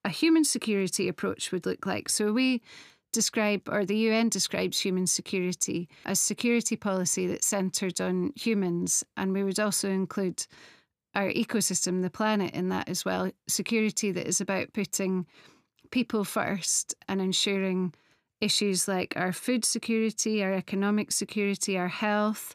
a human security approach would look like. So, we describe, or the UN describes human security as security policy that's centred on humans. And we would also include our ecosystem, the planet, in that as well. Security that is about putting people first and ensuring issues like our food security, our economic security, our health.